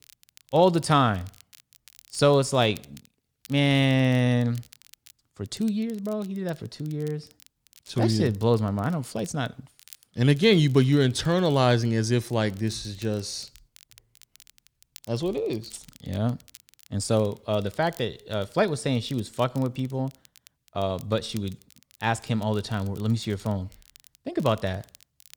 all the time, so it's like, man, for two years, bro, he did that for two years. Two that years. shit blows my mind. I know flight's not. And again, you but you're internalizing as if like this is just—that's what it is. Yeah. And so uh, the fact that uh, flight was saying she was fucking with people, uh, but she would ask him all the time, "Let me see your phone." Think about that.